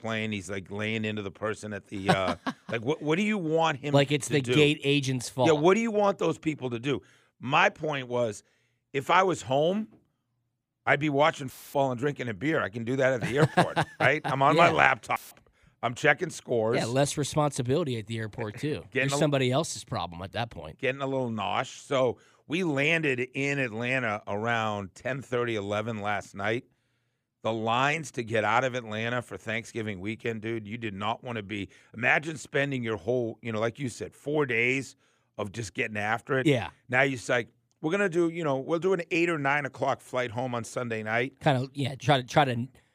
He's like laying into the person at the, uh, like what? What do you want him like? It's to the do? gate agent's fault. Yeah. What do you want those people to do? My point was, if I was home, I'd be watching football and drinking a beer. I can do that at the airport, right? I'm on yeah. my laptop. I'm checking scores. Yeah. Less responsibility at the airport too. getting a, somebody else's problem at that point. Getting a little nosh. So. We landed in Atlanta around 10, 30, 11 last night. The lines to get out of Atlanta for Thanksgiving weekend, dude, you did not want to be. Imagine spending your whole, you know, like you said, four days of just getting after it. Yeah. Now you're like, we're gonna do, you know, we'll do an eight or nine o'clock flight home on Sunday night. Kind of, yeah. Try to try to